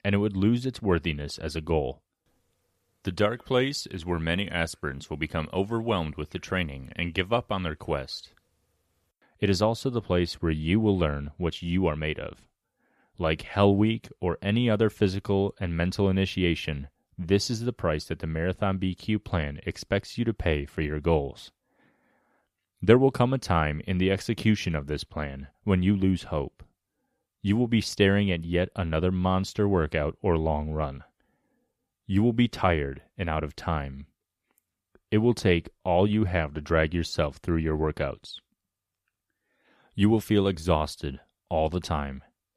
and it would lose its worthiness as a goal. The dark place is where many aspirants will become overwhelmed with the training and give up on their quest. It is also the place where you will learn what you are made of. Like Hell Week or any other physical and mental initiation, this is the price that the Marathon BQ plan expects you to pay for your goals. There will come a time in the execution of this plan when you lose hope. You will be staring at yet another monster workout or long run. You will be tired and out of time. It will take all you have to drag yourself through your workouts. You will feel exhausted all the time